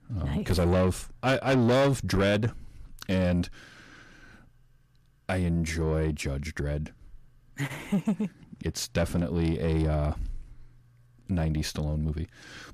uh, nice. i love I, I love dredd and i enjoy judge dredd it's definitely a uh, 90s Stallone movie.